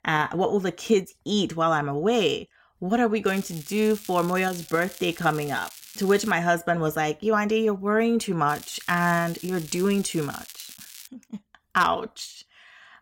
Uh, what will the kids eat while I'm away? What are we going to do for Moya's birthday coming up? To which my husband was like, Yo, Andy, you're worrying too much and you're doing too much. Ouch.